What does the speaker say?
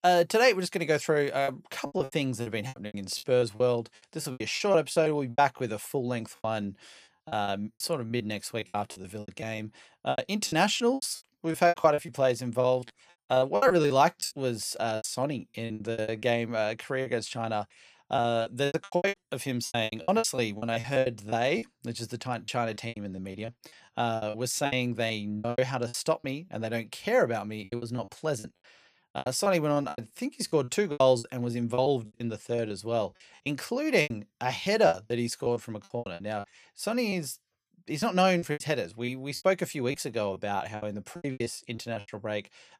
uh, today we're just going to go through a couple of things that have been happening in Spurs' world. This will be a short episode. We'll be back with a full-length one, um, sort of mid next week after the Villa game. Uh, internationals. We've had quite a few players involved. Uh, what I really liked was uh, Sonny in the game. Uh, Korea against China. Uh, there's a quote of him saying, "Honestly, when I heard they, which is the China team in the media, uh, was saying they know how to stop me and they don't care about me, it was not pleasant." Uh, Sonny went on. I think he scored two goals and was involved in the third as well, including a header that he scored from a corner. Now, Sonny is he's not known for his headers. we We spoke a few weeks ago about how in the previous international break, uh,